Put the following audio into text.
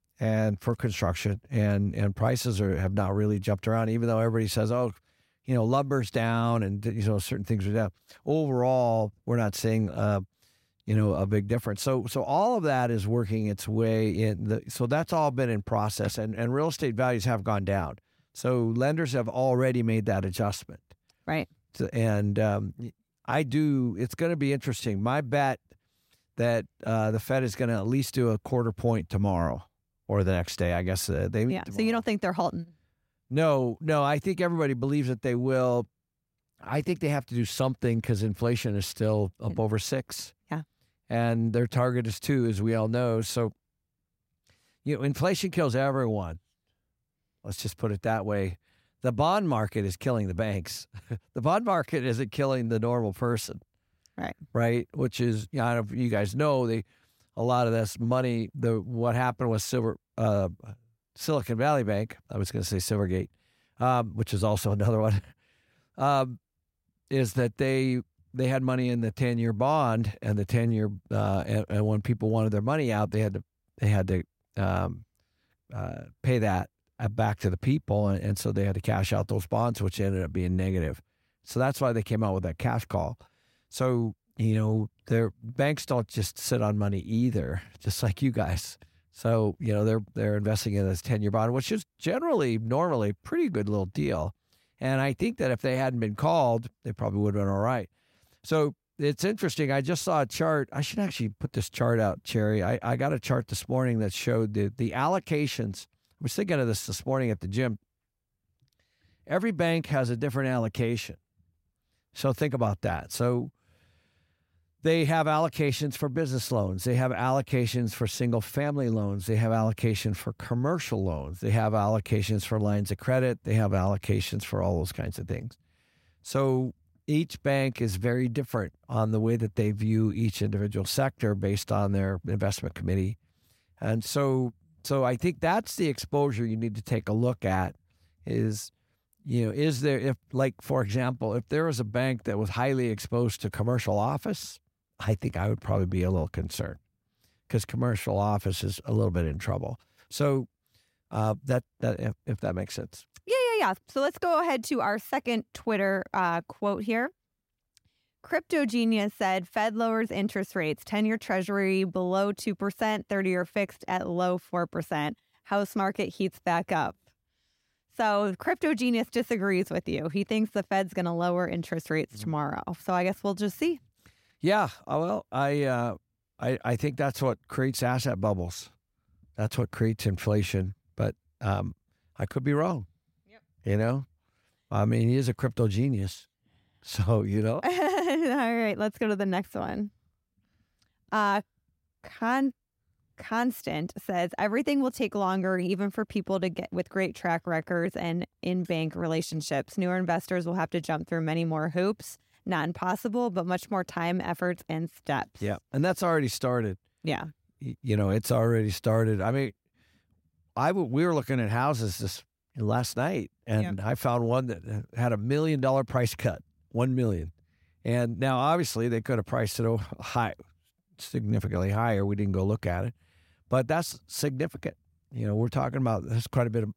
and for construction and and prices are, have not really jumped around even though everybody says oh you know lumber's down and you know certain things are down overall we're not seeing uh you know, a big difference. So, so all of that is working its way in. The so that's all been in process, and, and real estate values have gone down. So lenders have already made that adjustment, right? To, and um, I do. It's going to be interesting. My bet that uh, the Fed is going to at least do a quarter point tomorrow or the next day. I guess uh, they. Yeah. Tomorrow. So you don't think they're halting? No, no. I think everybody believes that they will. I think they have to do something because inflation is still up it, over six. Yeah. And their target is two, as we all know. So, you know, inflation kills everyone. Let's just put it that way. The bond market is killing the banks. the bond market isn't killing the normal person, right? Right, which is you know, I don't you guys know the a lot of this money. The what happened with Silver uh, Silicon Valley Bank? I was going to say Silvergate, um, which is also another one, um, is that they. They had money in the ten-year bond, and the ten-year, uh, and, and when people wanted their money out, they had to they had to um, uh, pay that back to the people, and, and so they had to cash out those bonds, which ended up being negative. So that's why they came out with that cash call. So you know their banks don't just sit on money either, just like you guys. So you know they're they're investing in this ten-year bond, which is generally normally pretty good little deal. And I think that if they hadn't been called, they probably would have been all right so it's interesting i just saw a chart i should actually put this chart out cherry i, I got a chart this morning that showed the, the allocations i was thinking of this this morning at the gym every bank has a different allocation so think about that so they have allocations for business loans they have allocations for single family loans they have allocation for commercial loans they have allocations for lines of credit they have allocations for all those kinds of things so each bank is very different on the way that they view each individual sector based on their investment committee. And so so I think that's the exposure you need to take a look at is you know, is there if like, for example, if there was a bank that was highly exposed to commercial office, I think I would probably be a little concerned because commercial office is a little bit in trouble. So uh, that, that if, if that makes sense. Yeah, so let's go ahead to our second Twitter uh, quote here. Crypto genius said, "Fed lowers interest rates, ten-year Treasury below two percent, thirty-year fixed at low four percent. House market heats back up." So, Crypto Genius disagrees with you. He thinks the Fed's going to lower interest rates tomorrow. So, I guess we'll just see. Yeah, well, I uh, I I think that's what creates asset bubbles. That's what creates inflation. But um, I could be wrong. You know I mean, he is a crypto genius, so you know all right, let's go to the next one uh con constant says everything will take longer even for people to get with great track records and in bank relationships. Newer investors will have to jump through many more hoops, not impossible, but much more time efforts and steps, yeah, and that's already started, yeah, y- you know it's already started i mean i w- we were looking at houses this. Last night, and yeah. I found one that had a million dollar price cut, one million. And now, obviously, they could have priced it a high significantly higher. We didn't go look at it, but that's significant. You know, we're talking about this quite a bit,